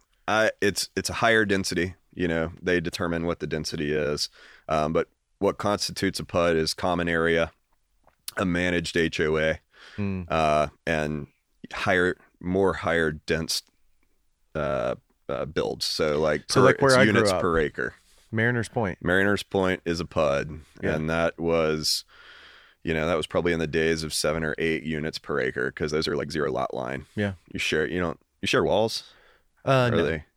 i it's it's a higher density you know they determine what the density is um but what constitutes a pud is common area a managed h o a and higher more higher dense uh, uh, builds so like per, so like where it's I grew units up. per acre Mariner's Point. Mariner's Point is a pud, yeah. and that was, you know, that was probably in the days of seven or eight units per acre because those are like zero lot line. Yeah, you share. You don't. You share walls. Uh no. are they?